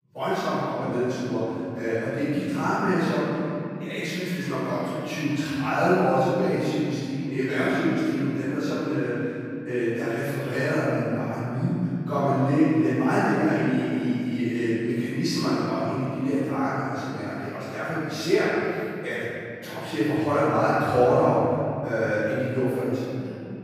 voldsomme op- og nedture, og det er de dramaer, som jeg ikke synes, hvis man går 20-30 år tilbage i journalistikken, i erhvervsjournalistikken, den var sådan, der refererede man bare nu, går man le, le, meget længere ind i, i, i, i mekanismerne og ind i de der dramaer, som er, det er også derfor, at vi ser, at topchefer holder meget kortere, end de gjorde før i tiden. Ja.